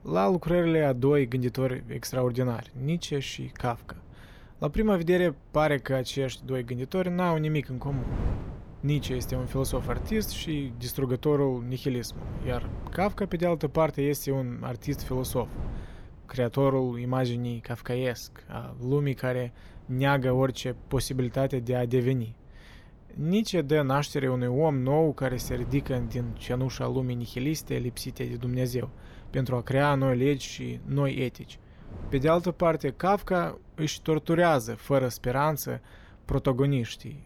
la lucrările a doi gânditori extraordinari, Nietzsche și Kafka. La prima vedere, pare că acești doi gânditori n-au nimic în comun. Nietzsche este un filosof artist și distrugătorul nihilismului, iar Kafka, pe de altă parte, este un artist filosof, creatorul imaginii kafkaiesc, a lumii care neagă orice posibilitate de a deveni. Nici e de naștere unui om nou care se ridică din cenușa lumii nihiliste lipsite de Dumnezeu pentru a crea noi legi și noi etici. Pe de altă parte, Kafka își torturează fără speranță protagoniștii,